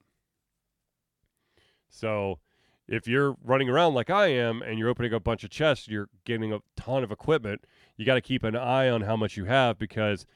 So if you're running around like I am and you're opening a bunch of chests, you're getting a ton of equipment. You got to keep an eye on how much you have because